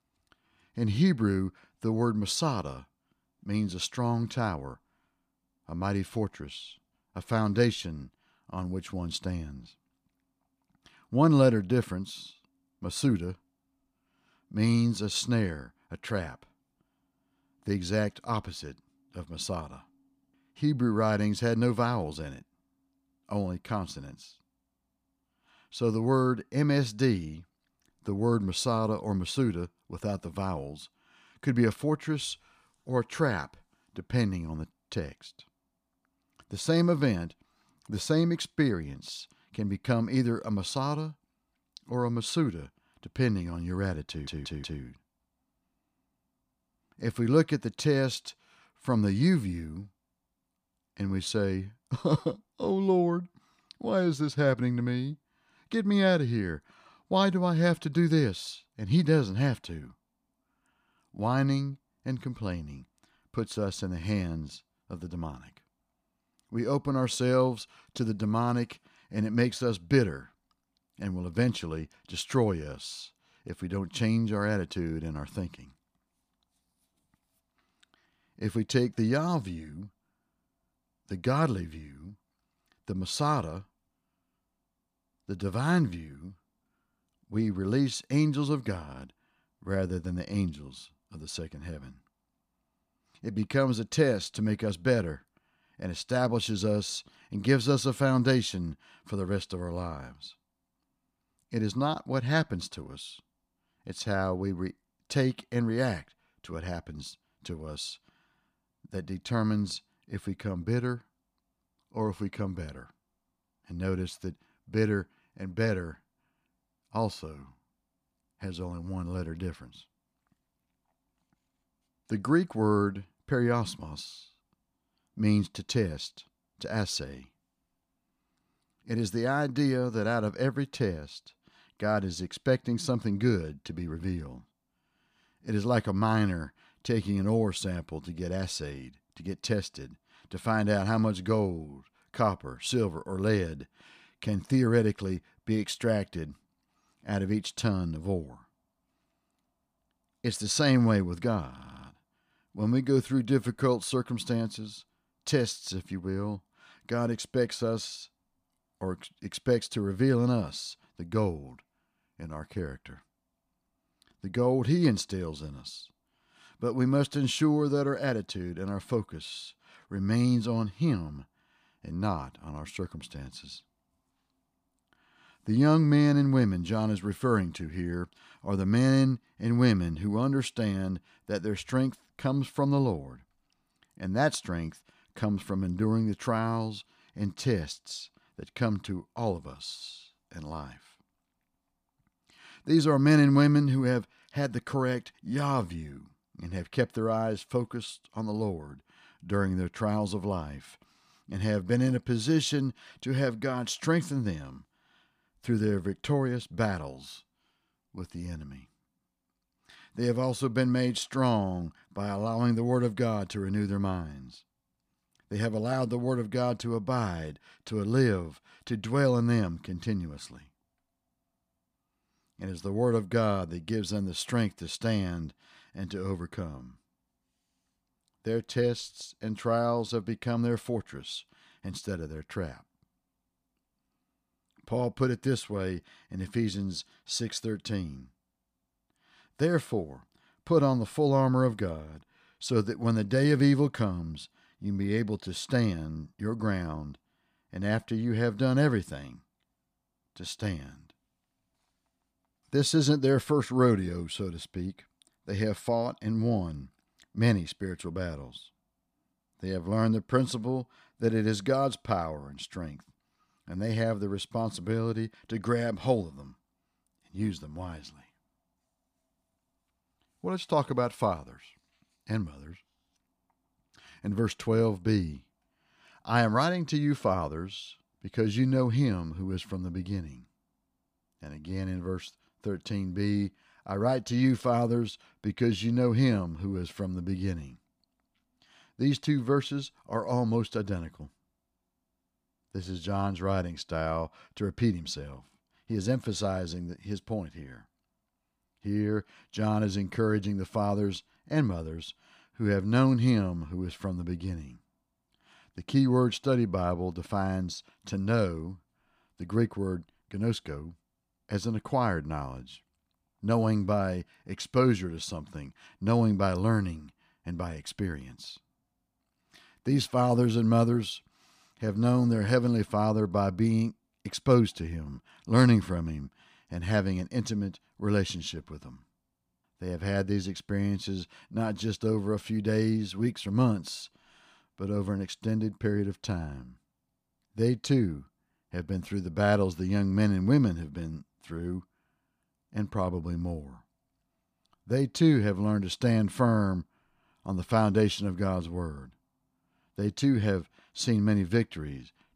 In Hebrew, the word Masada means a strong tower, a mighty fortress, a foundation on which one stands. One letter difference, Masuda, means a snare, a trap, the exact opposite of Masada. Hebrew writings had no vowels in it, only consonants. So the word "mSD," the word "masada" or "masuda" without the vowels, could be a fortress or a trap depending on the text. The same event, the same experience, can become either a masada or a Masuda, depending on your attitude. If we look at the test from the U-view U and we say, "Oh Lord, why is this happening to me?" get me out of here. Why do I have to do this? And he doesn't have to. Whining and complaining puts us in the hands of the demonic. We open ourselves to the demonic and it makes us bitter and will eventually destroy us if we don't change our attitude and our thinking. If we take the Yah view, the godly view, the Masada the divine view, we release angels of God, rather than the angels of the second heaven. It becomes a test to make us better, and establishes us and gives us a foundation for the rest of our lives. It is not what happens to us; it's how we re- take and react to what happens to us that determines if we come bitter, or if we come better. And notice that. Bitter and better also has only one letter difference. The Greek word periosmos means to test, to assay. It is the idea that out of every test, God is expecting something good to be revealed. It is like a miner taking an ore sample to get assayed, to get tested, to find out how much gold, copper, silver, or lead. Can theoretically be extracted out of each ton of ore. It's the same way with God. When we go through difficult circumstances, tests, if you will, God expects us or expects to reveal in us the gold in our character. The gold He instills in us. But we must ensure that our attitude and our focus remains on Him and not on our circumstances. The young men and women John is referring to here are the men and women who understand that their strength comes from the Lord, and that strength comes from enduring the trials and tests that come to all of us in life. These are men and women who have had the correct Yah view and have kept their eyes focused on the Lord during their trials of life and have been in a position to have God strengthen them. Through their victorious battles with the enemy. They have also been made strong by allowing the Word of God to renew their minds. They have allowed the Word of God to abide, to live, to dwell in them continuously. It is the Word of God that gives them the strength to stand and to overcome. Their tests and trials have become their fortress instead of their trap paul put it this way in ephesians six thirteen therefore put on the full armor of god so that when the day of evil comes you may be able to stand your ground and after you have done everything. to stand this isn't their first rodeo so to speak they have fought and won many spiritual battles they have learned the principle that it is god's power and strength. And they have the responsibility to grab hold of them and use them wisely. Well, let's talk about fathers and mothers. In verse 12b, I am writing to you, fathers, because you know him who is from the beginning. And again in verse 13b, I write to you, fathers, because you know him who is from the beginning. These two verses are almost identical this is john's writing style to repeat himself he is emphasizing the, his point here here john is encouraging the fathers and mothers who have known him who is from the beginning. the key word study bible defines to know the greek word gnosko as an acquired knowledge knowing by exposure to something knowing by learning and by experience these fathers and mothers have known their heavenly father by being exposed to him learning from him and having an intimate relationship with him they have had these experiences not just over a few days weeks or months but over an extended period of time they too have been through the battles the young men and women have been through and probably more they too have learned to stand firm on the foundation of god's word they too have seen many victories,